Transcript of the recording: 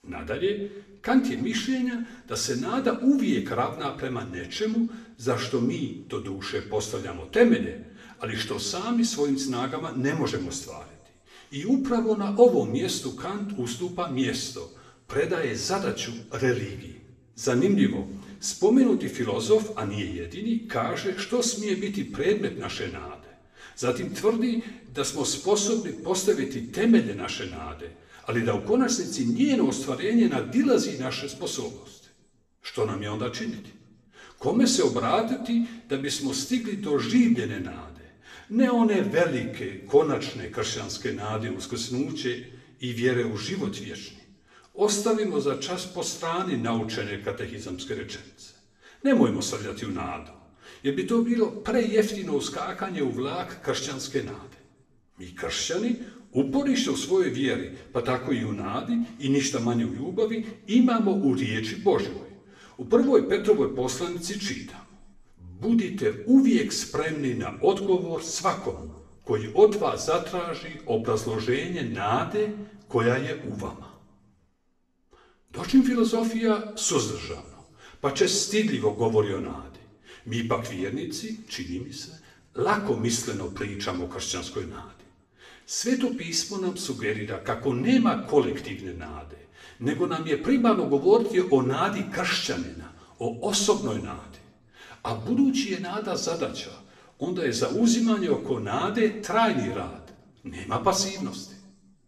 Nadalje, Kant je mišljenja da se nada uvijek ravna prema nečemu za što mi do duše postavljamo temede, ali što sami svojim snagama ne možemo stvariti. I upravo na ovom mjestu Kant ustupa mjesto, predaje zadaću religiji. Zanimljivo, spomenuti filozof, a nije jedini, kaže što smije biti predmet naše nade. Zatim tvrdi da smo sposobni postaviti temelje naše nade, ali da u konačnici njeno ostvarenje nadilazi naše sposobnosti. Što nam je onda činiti? kome se obratiti da bismo stigli do življene nade, ne one velike, konačne kršćanske nade uskrsnuće i vjere u život vječni. Ostavimo za čas po strani naučene katehizamske rečenice. Nemojmo srljati u nadu, jer bi to bilo prejeftino uskakanje u vlak kršćanske nade. Mi kršćani, uporište u svojoj vjeri, pa tako i u nadi i ništa manje u ljubavi, imamo u riječi Božjoj. U prvoj Petrovoj poslanici čitamo Budite uvijek spremni na odgovor svakomu koji od vas zatraži obrazloženje nade koja je u vama. Došlim filozofija suzdržano, pa čestidljivo govori o nade. Mi pak vjernici, čini mi se, lako misleno pričamo o kršćanskoj nade. Sveto pismo nam sugerira kako nema kolektivne nade, nego nam je primarno govoriti o nadi kršćanina, o osobnoj nadi. A budući je nada zadaća, onda je za uzimanje oko nade trajni rad. Nema pasivnosti.